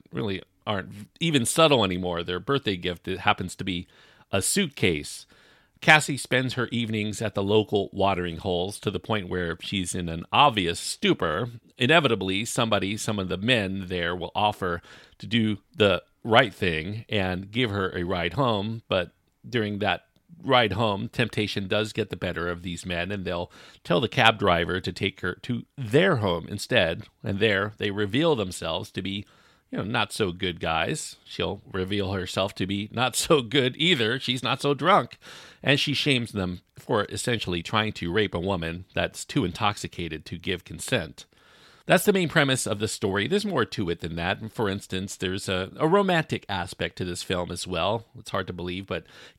really Aren't even subtle anymore. Their birthday gift happens to be a suitcase. Cassie spends her evenings at the local watering holes to the point where she's in an obvious stupor. Inevitably, somebody, some of the men there, will offer to do the right thing and give her a ride home. But during that ride home, temptation does get the better of these men and they'll tell the cab driver to take her to their home instead. And there they reveal themselves to be. You know, not so good guys. She'll reveal herself to be not so good either. She's not so drunk. And she shames them for essentially trying to rape a woman that's too intoxicated to give consent. That's the main premise of the story. There's more to it than that. And for instance, there's a, a romantic aspect to this film as well. It's hard to believe, but